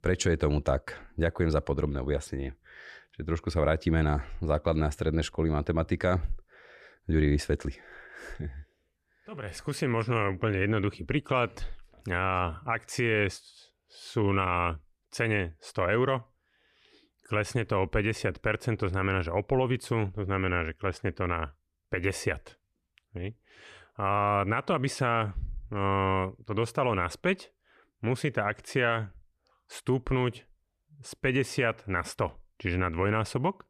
Prečo je tomu tak? Ďakujem za podrobné objasnenie. Trošku sa vrátime na základné a stredné školy matematika. Ďuri, vysvetli. Dobre, skúsim možno úplne jednoduchý príklad. Akcie sú na cene 100 euro. Klesne to o 50%, to znamená, že o polovicu, to znamená, že klesne to na 50%. A na to, aby sa to dostalo naspäť, musí tá akcia stúpnuť z 50 na 100. Čiže na dvojnásobok.